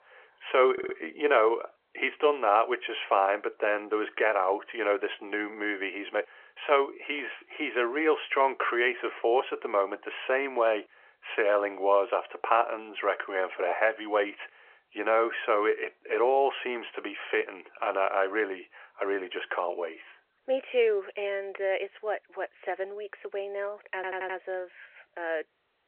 so, you know, he's done that, which is fine. But then there was Get Out, you know, this new movie he's made. So he's he's a real strong creative force at the moment, the same way Sailing was after Patterns, Requiem for a Heavyweight you know so it, it, it all seems to be fitting and I, I really I really just can't wait me too and uh, it's what what seven weeks away now as of uh,